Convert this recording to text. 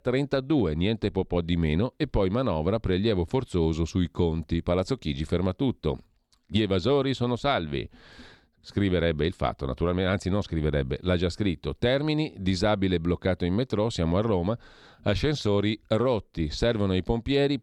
niente po' di meno, e poi manovra prelievo forzoso sui conti. Palazzo Chigi ferma tutto. Gli evasori sono salvi. Scriverebbe il fatto, naturalmente, anzi, non scriverebbe, l'ha già scritto. Termini: disabile bloccato in metro siamo a Roma. Ascensori rotti, servono i pompieri